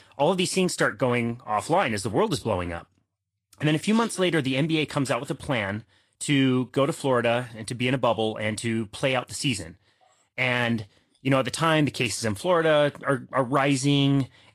All of these things start going offline as the world is blowing up. And then a few months later the NBA comes out with a plan to go to Florida and to be in a bubble and to play out the season. And, you know, at the time the cases in Florida are, are rising.